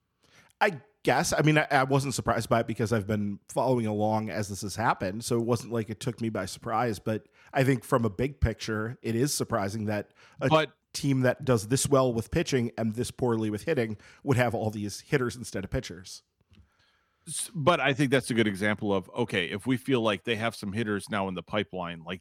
i I mean, I, I wasn't surprised by it because I've been following along as this has happened. So it wasn't like it took me by surprise. But I think from a big picture, it is surprising that a but, team that does this well with pitching and this poorly with hitting would have all these hitters instead of pitchers. But I think that's a good example of okay, if we feel like they have some hitters now in the pipeline,